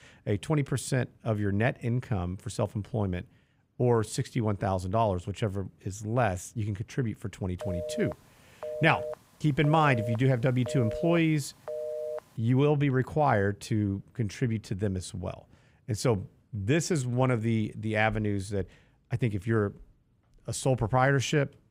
a 20% of your net income for self-employment or $61,000 whichever is less you can contribute for 2022. Now, keep in mind if you do have W2 employees, you will be required to contribute to them as well. And so this is one of the the avenues that I think if you're a sole proprietorship,